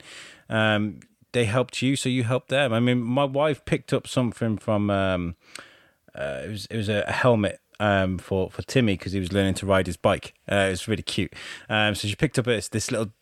um, they helped you, so you helped them. i mean, my wife picked up something from um, uh, it, was, it was a helmet um, for, for timmy because he was learning to ride his bike. Uh, it was really cute. Um, so she picked up this little,